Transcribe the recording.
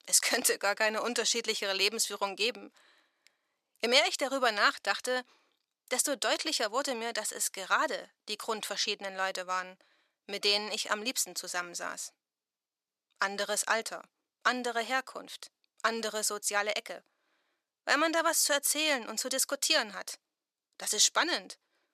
es könnte gar keine unterschiedlichere Lebensführung geben. Je mehr ich darüber nachdachte, desto deutlicher wurde mir, dass es gerade die grundverschiedenen Leute waren, mit denen ich am liebsten zusammensaß. Anderes Alter, andere Herkunft, andere soziale Ecke. Weil man da was zu erzählen und zu diskutieren hat. Das ist spannend.